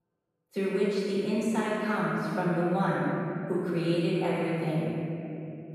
through which the insight comes from the One who created everything.